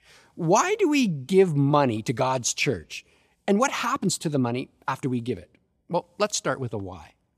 Why do we give money to God's church? And what happens to the money after we give it? Well, let's start with a why.